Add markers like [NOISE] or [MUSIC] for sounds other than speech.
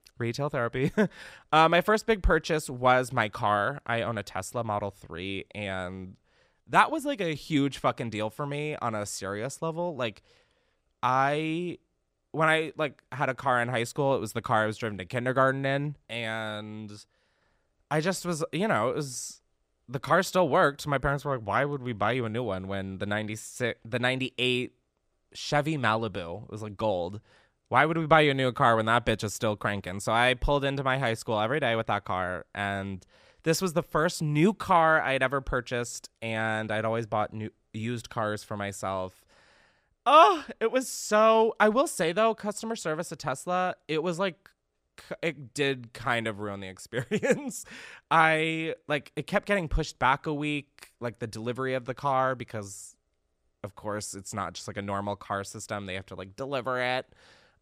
retail therapy. [LAUGHS] uh my first big purchase was my car. I own a Tesla model three, and that was like a huge fucking deal for me on a serious level. Like I when I like had a car in high school, it was the car I was driven to kindergarten in. And I just was, you know, it was the car still worked my parents were like why would we buy you a new one when the 96 the 98 chevy malibu was like gold why would we buy you a new car when that bitch is still cranking so i pulled into my high school every day with that car and this was the first new car i had ever purchased and i'd always bought new used cars for myself oh it was so i will say though customer service at tesla it was like it did kind of ruin the experience i like it kept getting pushed back a week like the delivery of the car because of course it's not just like a normal car system they have to like deliver it